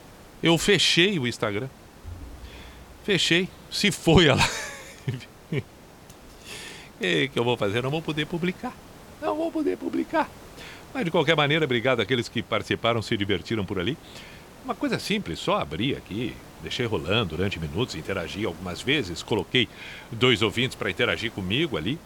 eu fechei o Instagram. Fechei. Se foi a live. O que, é que eu vou fazer? Eu não vou poder publicar. Não vou poder publicar. Mas de qualquer maneira, obrigado àqueles que participaram, se divertiram por ali. Uma coisa simples, só abri aqui, deixei rolando durante minutos, interagi algumas vezes, coloquei dois ouvintes para interagir comigo ali.